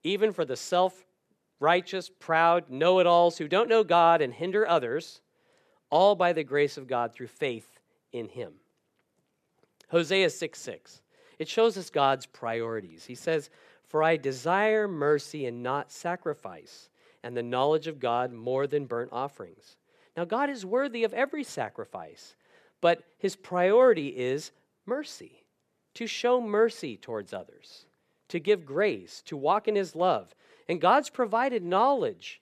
even for the self righteous. Righteous, proud, know it alls who don't know God and hinder others, all by the grace of God through faith in Him. Hosea 6 6, it shows us God's priorities. He says, For I desire mercy and not sacrifice, and the knowledge of God more than burnt offerings. Now, God is worthy of every sacrifice, but His priority is mercy, to show mercy towards others, to give grace, to walk in His love and god's provided knowledge